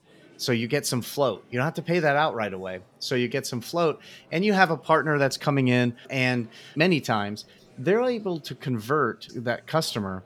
So, you get some float. You don't have to pay that out right away. So, you get some float and you have a partner that's coming in. And many times they're able to convert that customer